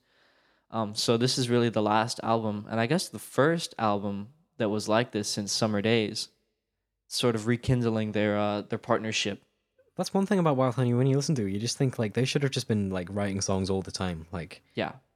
Um, so this is really the last album, and I guess the first album that was like this since Summer Days, sort of rekindling their uh, their partnership. That's one thing about Wild Honey. When you listen to it, you just think like they should have just been like writing songs all the time. Like yeah.